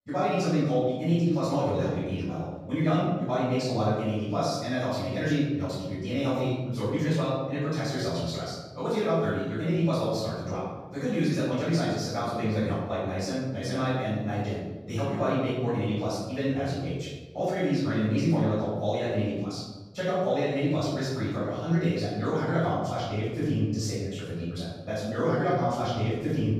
your body needs something called the nad plus molecule to help you age well when you're young your body makes a lot of nad plus and that helps you make energy it helps you keep your dna healthy absorb nutrients well and it protects your cells from stress but once you hit about 30 your nad plus levels start to drop the good news is that longevity scientists have found some things that can help, like niacin, niacinamide, and niagen. They help your body make more NAD+, even as you age. All three of these are in an amazing formula called Qualia NAD+. Check out Qualia NAD+, risk-free, for up to 100 days at neurohacker.com slash dave15 to save an extra 15%. That's neurohacker.com slash dave15,